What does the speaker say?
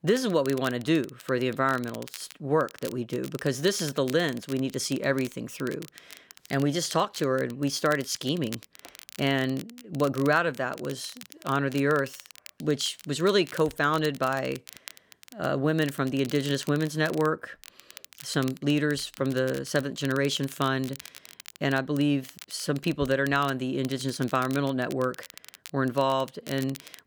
this is what we want to do for the environmental work that we do because this is the lens we need to see everything through." And we just talked to her, and we started scheming. And what grew out of that was Honor the Earth, which was really co founded by uh, women from the Indigenous Women's Network, some leaders from the Seventh Generation Fund, and I believe some people that are now in the Indigenous Environmental Network were involved. And